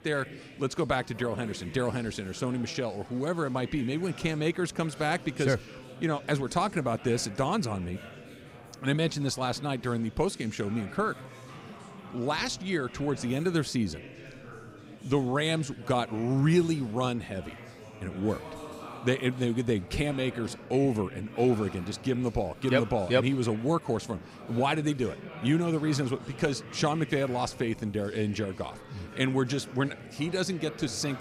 there. Let's go back to Daryl Henderson, Daryl Henderson, or Sony Michelle, or whoever it might be. Maybe when Cam Akers comes back, because sure. you know, as we're talking about this, it dawns on me, and I mentioned this last night during the postgame show, me and Kirk. Last year, towards the end of their season, the Rams got really run heavy, and it worked. They they, they, they had Cam Akers over and over again. Just give him the ball, give yep, him the ball, yep. and he was a workhorse for him. Why did they do it? You know the reason is because Sean McVay had lost faith in Der, in Jared Goff, hmm. and we're just we're he doesn't get to sink